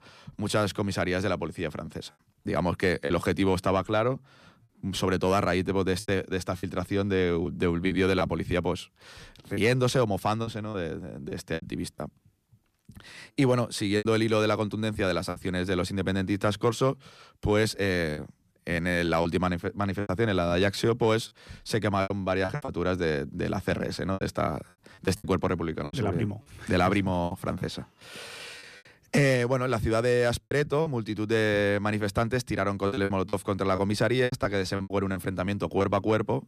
muchas comisarías de la policía francesa. Digamos que el objetivo estaba claro sobre todo a raíz de, de, este, de esta filtración de, de un vídeo de la policía pues riéndose o mofándose ¿no? de, de, de este activista. Y bueno, siguiendo el hilo de la contundencia de las acciones de los independentistas Corso, pues eh, en el, la última manif- manifestación, en la de Ayaxio, pues se quemaron varias jefaturas de, de la CRS, ¿no? de, esta, de este cuerpo republicano, de sobre, la abrimo francesa. Eh, bueno, en la ciudad de Aspereto, multitud de manifestantes tiraron cóteles molotov contra la comisaría hasta que desembocó en un enfrentamiento cuerpo a cuerpo,